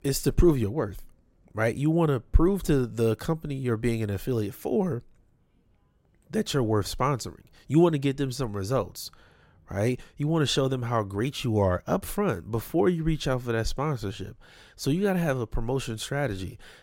is to prove your worth, right? You want to prove to the company you're being an affiliate for that you're worth sponsoring, you want to get them some results right you want to show them how great you are up front before you reach out for that sponsorship so you got to have a promotion strategy